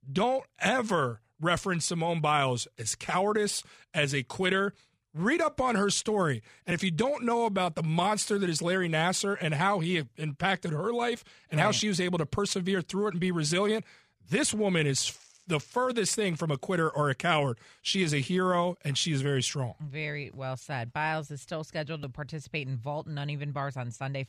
don't ever reference simone biles as cowardice as a quitter read up on her story and if you don't know about the monster that is larry nasser and how he impacted her life and right. how she was able to persevere through it and be resilient this woman is the furthest thing from a quitter or a coward. She is a hero and she is very strong. Very well said. Biles is still scheduled to participate in vault and uneven bars on Sunday,